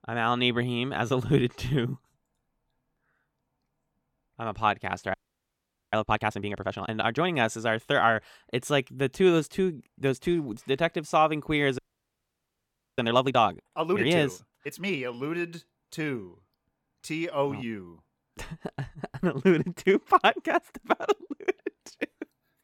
I'm Alan Ibrahim, as alluded to. I'm a podcaster. I love podcasts and being a professional. And are joining us is our third. Our it's like the two those two those two detective solving queers and their lovely dog. All alluded he to. Is. It's me. Alluded to. T o u. An alluded to podcast about alluded to.